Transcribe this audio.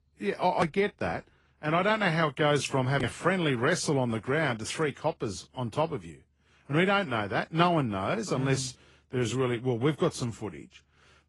yeah, I, I get that. And I don't know how it goes from having a friendly wrestle on the ground to three coppers on top of you, and we don't know that. No one knows unless mm. there is really. Well, we've got some footage,